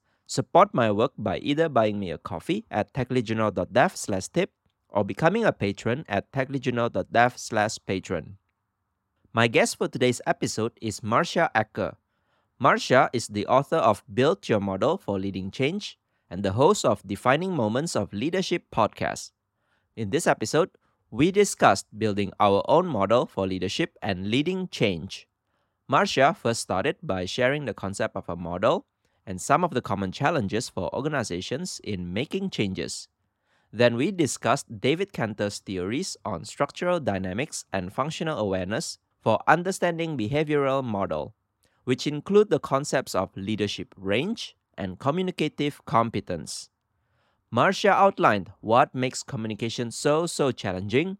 Support my work by either buying me a coffee at techlegional.dev slash tip or becoming a patron at techlegional.dev slash patron. My guest for today's episode is Marcia Ecker. Marcia is the author of Build Your Model for Leading Change and the host of Defining Moments of Leadership podcast. In this episode, we discussed building our own model for leadership and leading change. Marcia first started by sharing the concept of a model. And some of the common challenges for organizations in making changes. Then we discussed David Cantor's theories on structural dynamics and functional awareness for understanding behavioral model, which include the concepts of leadership range and communicative competence. Marcia outlined what makes communication so so challenging